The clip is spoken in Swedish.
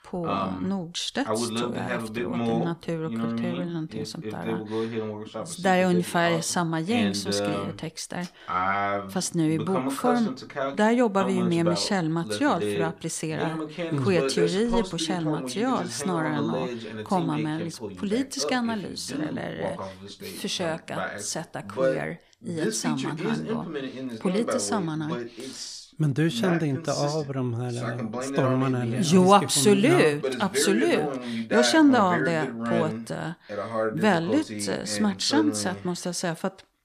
på Nordstedts tror jag efteråt. En Natur och kultur eller någonting sånt där. Där är ungefär samma gäng som skriver texter. Fast nu i bokform. Där jobbar vi ju mer med källmaterial för att applicera. Mm. Queer-teorier på källmaterial snarare än att komma med liksom politiska analyser. Eller försöka att sätta queer i ett sammanhang, då. politiskt sammanhang. Men du kände inte av de här stormarna? Eller jo, absolut! Ja. absolut. Jag kände av det på ett väldigt smärtsamt sätt måste jag säga. För att